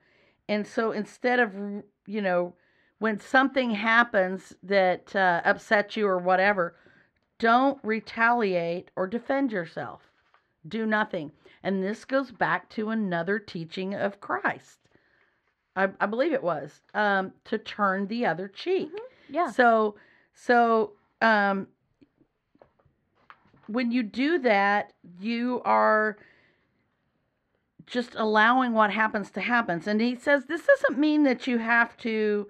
and so instead of you know when something happens that uh, upsets you or whatever don't retaliate or defend yourself do nothing and this goes back to another teaching of christ i, I believe it was um, to turn the other cheek mm-hmm. yeah so so um when you do that you are just allowing what happens to happen and he says this doesn't mean that you have to